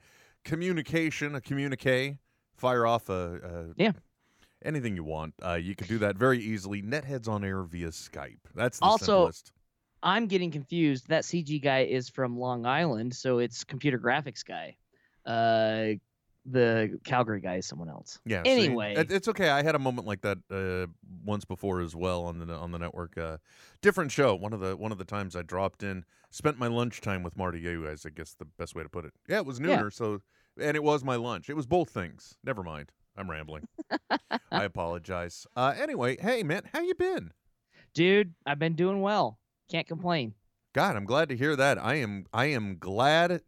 Communication, a communiqué, fire off a, a yeah, anything you want. Uh, you can do that very easily. Netheads on air via Skype. That's the also. Simplest. I'm getting confused. That CG guy is from Long Island, so it's computer graphics guy. Uh, the calgary guy is someone else yeah anyway see, it's okay i had a moment like that uh once before as well on the on the network uh different show one of the one of the times i dropped in spent my lunch time with marty you guys i guess the best way to put it yeah it was nooner yeah. so and it was my lunch it was both things never mind i'm rambling i apologize uh anyway hey man how you been dude i've been doing well can't complain God, I'm glad to hear that. I am. I am glad